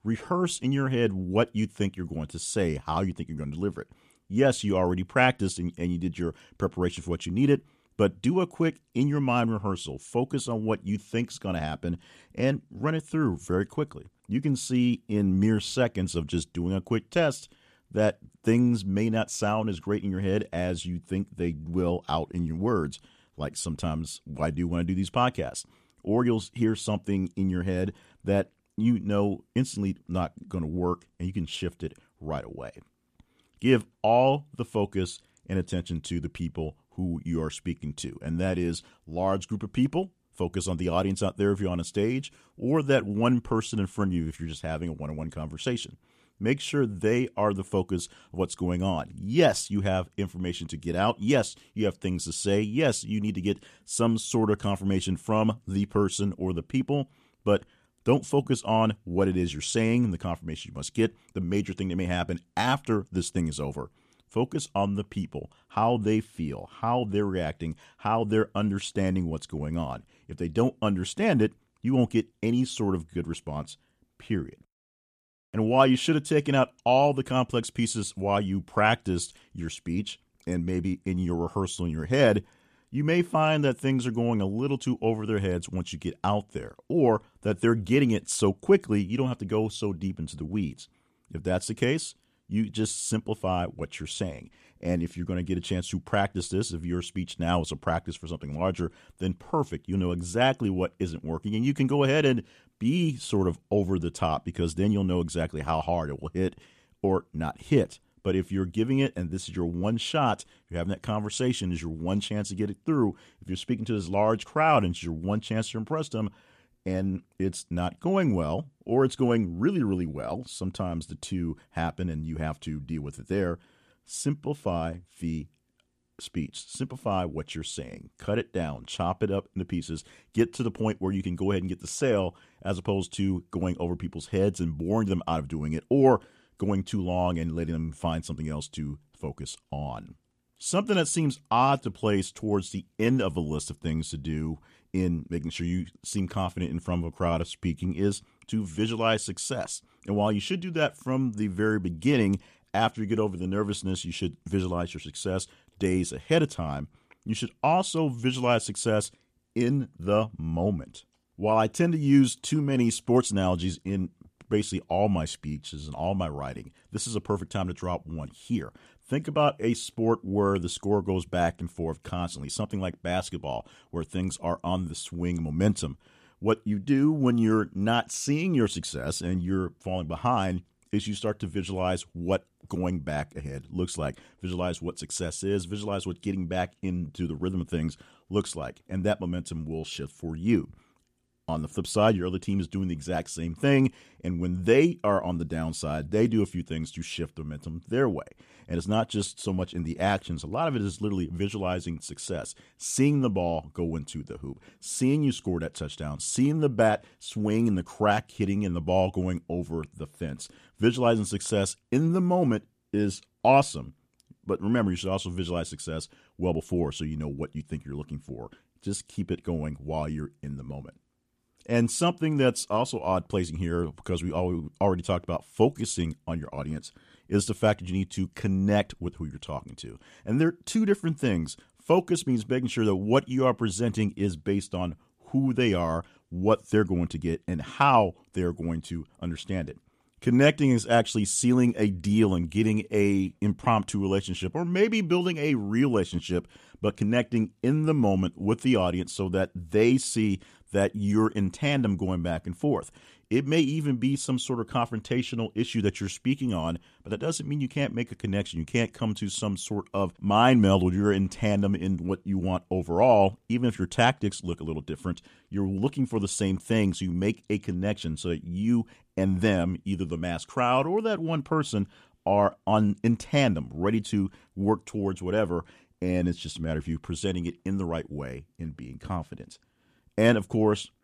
rehearse in your head what you think you're going to say how you think you're going to deliver it Yes, you already practiced and you did your preparation for what you needed, but do a quick in your mind rehearsal. Focus on what you think is going to happen and run it through very quickly. You can see in mere seconds of just doing a quick test that things may not sound as great in your head as you think they will out in your words. Like sometimes, why do you want to do these podcasts? Or you'll hear something in your head that you know instantly not going to work and you can shift it right away give all the focus and attention to the people who you are speaking to and that is large group of people focus on the audience out there if you're on a stage or that one person in front of you if you're just having a one-on-one conversation make sure they are the focus of what's going on yes you have information to get out yes you have things to say yes you need to get some sort of confirmation from the person or the people but don't focus on what it is you're saying and the confirmation you must get, the major thing that may happen after this thing is over. Focus on the people, how they feel, how they're reacting, how they're understanding what's going on. If they don't understand it, you won't get any sort of good response, period. And while you should have taken out all the complex pieces while you practiced your speech and maybe in your rehearsal in your head, you may find that things are going a little too over their heads once you get out there or that they're getting it so quickly you don't have to go so deep into the weeds. If that's the case, you just simplify what you're saying. And if you're going to get a chance to practice this, if your speech now is a practice for something larger, then perfect. You know exactly what isn't working and you can go ahead and be sort of over the top because then you'll know exactly how hard it will hit or not hit but if you're giving it and this is your one shot, you're having that conversation is your one chance to get it through, if you're speaking to this large crowd and it's your one chance to impress them and it's not going well or it's going really really well, sometimes the two happen and you have to deal with it there, simplify the speech, simplify what you're saying, cut it down, chop it up into pieces, get to the point where you can go ahead and get the sale as opposed to going over people's heads and boring them out of doing it or Going too long and letting them find something else to focus on. Something that seems odd to place towards the end of a list of things to do in making sure you seem confident in front of a crowd of speaking is to visualize success. And while you should do that from the very beginning, after you get over the nervousness, you should visualize your success days ahead of time. You should also visualize success in the moment. While I tend to use too many sports analogies in Basically, all my speeches and all my writing. This is a perfect time to drop one here. Think about a sport where the score goes back and forth constantly, something like basketball, where things are on the swing momentum. What you do when you're not seeing your success and you're falling behind is you start to visualize what going back ahead looks like, visualize what success is, visualize what getting back into the rhythm of things looks like, and that momentum will shift for you. On the flip side, your other team is doing the exact same thing. And when they are on the downside, they do a few things to shift momentum their way. And it's not just so much in the actions. A lot of it is literally visualizing success, seeing the ball go into the hoop, seeing you score that touchdown, seeing the bat swing and the crack hitting and the ball going over the fence. Visualizing success in the moment is awesome. But remember, you should also visualize success well before so you know what you think you're looking for. Just keep it going while you're in the moment and something that's also odd placing here because we already talked about focusing on your audience is the fact that you need to connect with who you're talking to and there are two different things focus means making sure that what you are presenting is based on who they are what they're going to get and how they're going to understand it connecting is actually sealing a deal and getting a impromptu relationship or maybe building a relationship but connecting in the moment with the audience so that they see that you're in tandem going back and forth. It may even be some sort of confrontational issue that you're speaking on, but that doesn't mean you can't make a connection. You can't come to some sort of mind meld where you're in tandem in what you want overall, even if your tactics look a little different, you're looking for the same thing. So you make a connection so that you and them, either the mass crowd or that one person, are on in tandem, ready to work towards whatever. And it's just a matter of you presenting it in the right way and being confident. And of course,